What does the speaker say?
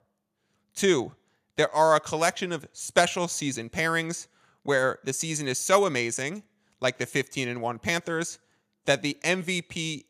Two, there are a collection of special season pairings where the season is so amazing, like the 15 and 1 Panthers, that the MVP